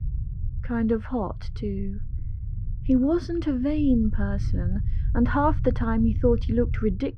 kind of hot too. He wasn't a vain person, and half the time he thought he looked